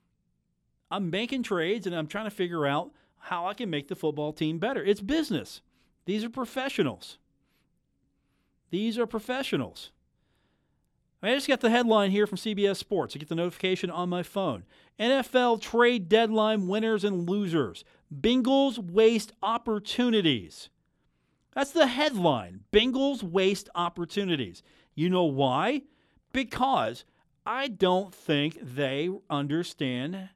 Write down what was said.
I'm making trades and I'm trying to figure out how I can make the football team better. It's business. These are professionals. These are professionals. I just got the headline here from CBS Sports. I get the notification on my phone NFL trade deadline winners and losers. Bengals waste opportunities. That's the headline. Bengals waste opportunities. You know why? Because I don't think they understand